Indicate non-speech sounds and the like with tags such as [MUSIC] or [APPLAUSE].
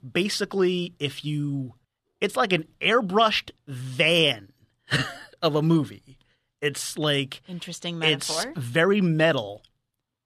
basically if you. It's like an airbrushed van [LAUGHS] of a movie. It's like interesting metaphor. It's very metal.